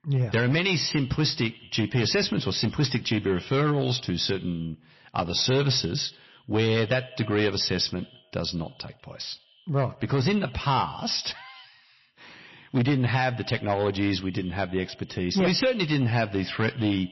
Yeah. There are many simplistic GP assessments or simplistic GP referrals to certain other services where that degree of assessment does not take place. Right, because in the past. We didn't have the technologies. We didn't have the expertise. Yes. We certainly didn't have the thre- the